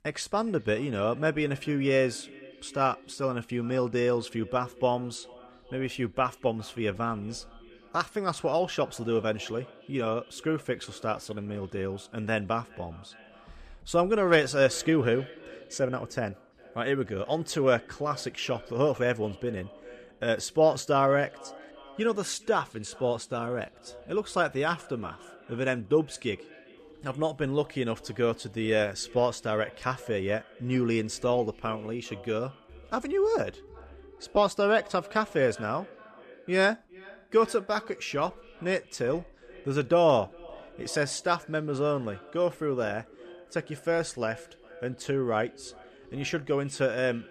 expand a bit, you know, maybe in a few years, start selling a few meal deals, a few bath bombs, maybe a few bath bombs for your vans. I think that's what all shops will do eventually. You know, Screwfix will start selling meal deals and then bath bombs. So I'm going to rate uh, Scoohoo 7 out of 10. Right here we go. On to a classic shop that hopefully everyone's been in, uh, Sports Direct. You know the staff in Sports Direct. It looks like the aftermath of an M Dubs gig. I've not been lucky enough to go to the uh, Sports Direct cafe yet. Newly installed, apparently. You should go. Haven't you heard? Sports Direct have cafes now. Yeah. Go to back at shop near till. There's a door. It says staff members only. Go through there. Take your first left, then two rights. And you should go into um,